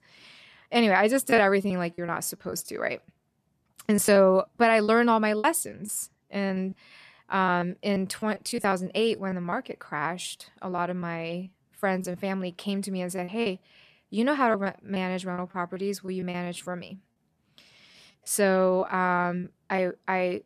anyway i just did everything like you're not supposed to right and so but i learned all my lessons and um, in tw- 2008 when the market crashed a lot of my friends and family came to me and said hey you know how to re- manage rental properties? Will you manage for me? So um, I I